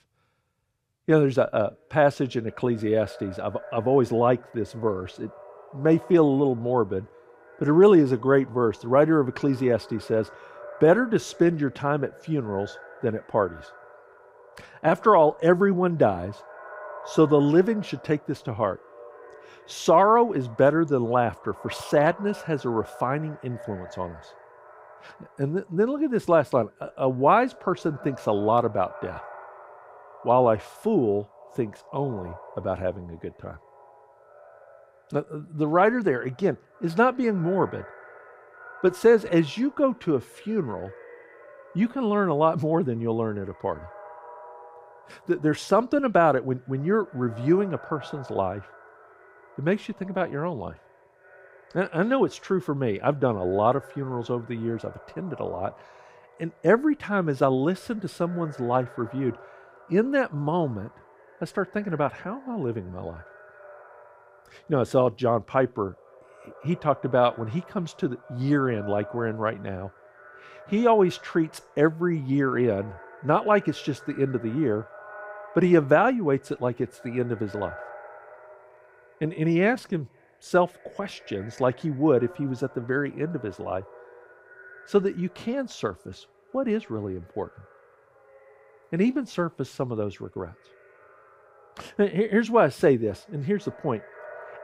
You know, there's a, a passage in Ecclesiastes. I've, I've always liked this verse. It may feel a little morbid, but it really is a great verse. The writer of Ecclesiastes says, Better to spend your time at funerals than at parties. After all, everyone dies, so the living should take this to heart. Sorrow is better than laughter, for sadness has a refining influence on us. And, th- and then look at this last line a, a wise person thinks a lot about death. While a fool thinks only about having a good time. The writer there, again, is not being morbid, but says as you go to a funeral, you can learn a lot more than you'll learn at a party. There's something about it when, when you're reviewing a person's life that makes you think about your own life. I know it's true for me. I've done a lot of funerals over the years, I've attended a lot. And every time as I listen to someone's life reviewed, in that moment i start thinking about how am i living my life you know i saw john piper he talked about when he comes to the year end like we're in right now he always treats every year end not like it's just the end of the year but he evaluates it like it's the end of his life and, and he asks himself questions like he would if he was at the very end of his life so that you can surface what is really important and even surface some of those regrets. Now, here's why I say this, and here's the point.